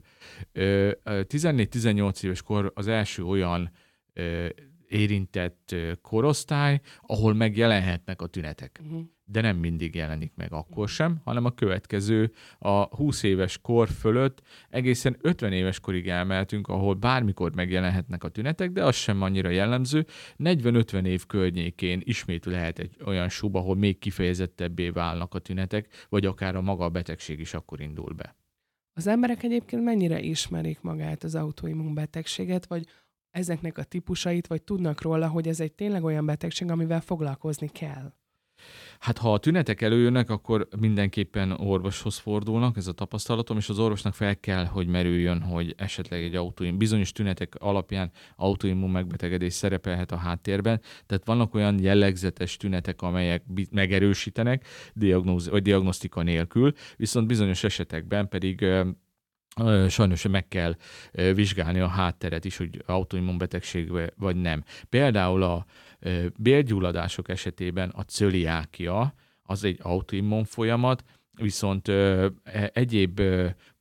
14-18 éves kor az első olyan. Érintett korosztály, ahol megjelenhetnek a tünetek. Uh-huh. De nem mindig jelenik meg akkor sem, hanem a következő, a 20 éves kor fölött egészen 50 éves korig elmehetünk, ahol bármikor megjelenhetnek a tünetek, de az sem annyira jellemző. 40-50 év környékén ismét lehet egy olyan súba, ahol még kifejezettebbé válnak a tünetek, vagy akár a maga a betegség is akkor indul be. Az emberek egyébként mennyire ismerik magát az autoimmun betegséget, vagy ezeknek a típusait, vagy tudnak róla, hogy ez egy tényleg olyan betegség, amivel foglalkozni kell? Hát ha a tünetek előjönnek, akkor mindenképpen orvoshoz fordulnak, ez a tapasztalatom, és az orvosnak fel kell, hogy merüljön, hogy esetleg egy autóim, bizonyos tünetek alapján autoimmun megbetegedés szerepelhet a háttérben. Tehát vannak olyan jellegzetes tünetek, amelyek bi- megerősítenek, diagnózi- vagy diagnosztika nélkül, viszont bizonyos esetekben pedig sajnos meg kell vizsgálni a hátteret is, hogy autoimmun betegség vagy nem. Például a bérgyulladások esetében a cöliákia az egy autoimmun folyamat, viszont egyéb